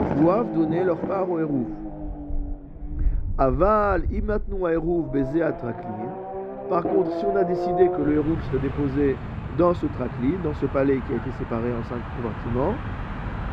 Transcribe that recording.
doivent donner leur part au hérouf. Aval, imatnu à traklin. Par contre, si on a décidé que le hérouf serait déposé dans ce traklin, dans ce palais qui a été séparé en cinq